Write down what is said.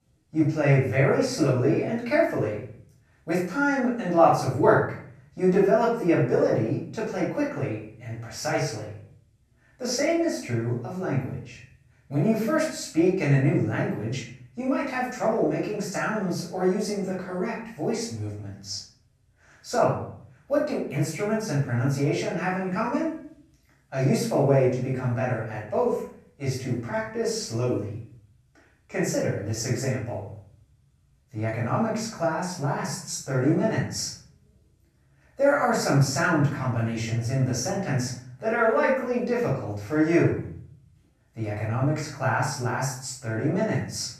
you play very slowly and carefully. With time and lots of work, you develop the ability to play quickly and precisely. The same is true of language. When you first speak in a new language, you might have trouble making sounds or using the correct voice movements. So, what do instruments and pronunciation have in common? A useful way to become better at both is to practice slowly. Consider this example The economics class lasts 30 minutes. There are some sound combinations in the sentence that are likely difficult for you. The economics class lasts 30 minutes.